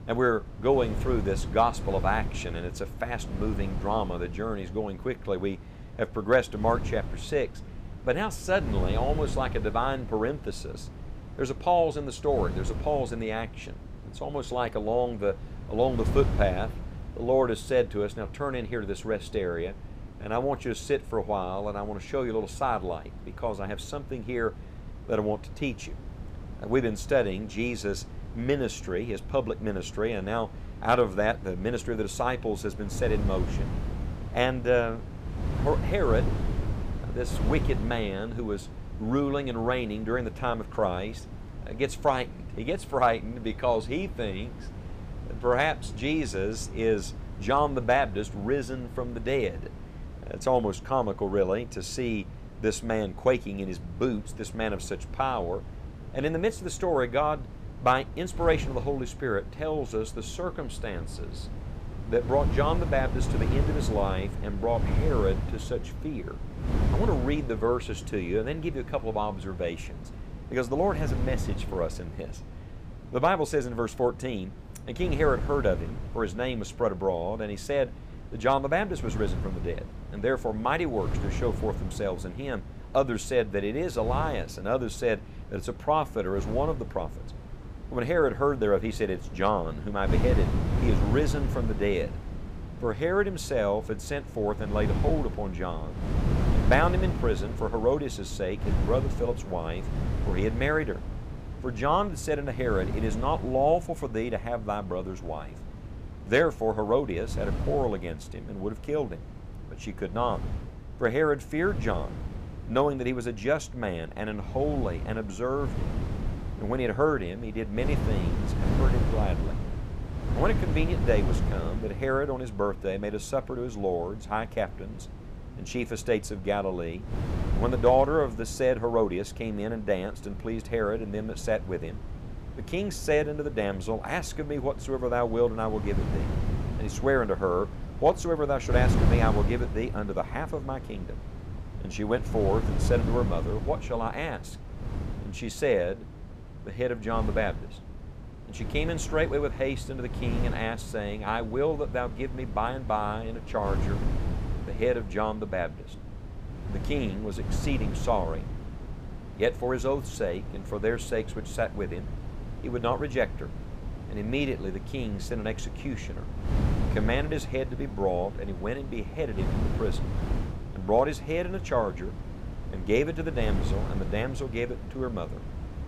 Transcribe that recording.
And we're going through this gospel of action, and it's a fast moving drama. The journey's going quickly. We have progressed to Mark chapter 6. But now, suddenly, almost like a divine parenthesis, there's a pause in the story. There's a pause in the action. It's almost like along the, along the footpath, the Lord has said to us, Now turn in here to this rest area, and I want you to sit for a while, and I want to show you a little sidelight, because I have something here that I want to teach you. Now, we've been studying Jesus ministry his public ministry and now out of that the ministry of the disciples has been set in motion and uh, Herod uh, this wicked man who was ruling and reigning during the time of Christ uh, gets frightened he gets frightened because he thinks that perhaps Jesus is John the Baptist risen from the dead uh, it's almost comical really to see this man quaking in his boots this man of such power and in the midst of the story God by inspiration of the Holy Spirit, tells us the circumstances that brought John the Baptist to the end of his life and brought Herod to such fear. I want to read the verses to you and then give you a couple of observations because the Lord has a message for us in this. The Bible says in verse 14 And King Herod heard of him, for his name was spread abroad, and he said that John the Baptist was risen from the dead, and therefore mighty works do show forth themselves in him. Others said that it is Elias, and others said that it's a prophet or is one of the prophets when herod heard thereof he said it's john whom i beheaded he is risen from the dead for herod himself had sent forth and laid hold upon john and bound him in prison for herodias sake his brother philip's wife for he had married her for john had said unto herod it is not lawful for thee to have thy brother's wife. therefore herodias had a quarrel against him and would have killed him but she could not for herod feared john knowing that he was a just man and an holy and observed him. And when he had heard him, he did many things, and heard him gladly. And when a convenient day was come, that Herod on his birthday made a supper to his lords, high captains, and chief estates of Galilee, and when the daughter of the said Herodias came in and danced, and pleased Herod and them that sat with him, the king said unto the damsel, Ask of me whatsoever thou wilt, and I will give it thee. And he sware unto her, Whatsoever thou should ask of me, I will give it thee unto the half of my kingdom. And she went forth, and said unto her mother, What shall I ask? And she said, the head of John the Baptist. And she came in straightway with haste unto the king, and asked, saying, I will that thou give me by and by, in a charger, the head of John the Baptist. And the king was exceeding sorry. Yet for his oath's sake, and for their sakes which sat with him, he would not reject her. And immediately the king sent an executioner, and commanded his head to be brought, and he went and beheaded him in the prison, and brought his head in a charger, and gave it to the damsel, and the damsel gave it to her mother.